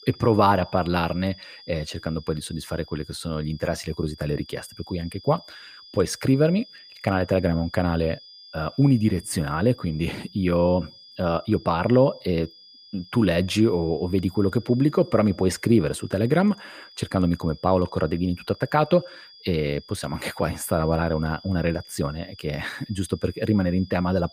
e provare a parlarne eh, cercando poi di soddisfare quelli che sono gli interessi le curiosità le richieste per cui anche qua puoi scrivermi il canale telegram è un canale uh, unidirezionale quindi io, uh, io parlo e tu leggi o, o vedi quello che pubblico, però mi puoi scrivere su Telegram cercandomi come Paolo Corradivini tutto attaccato, e possiamo anche qua installare una, una relazione che, giusto per rimanere in tema della